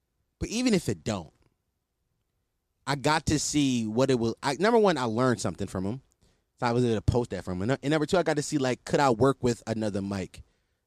But even if it don't, I got to see what it will. I, number one, I learned something from him, so I was able to post that from. him. And number two, I got to see like, could I work with another mic?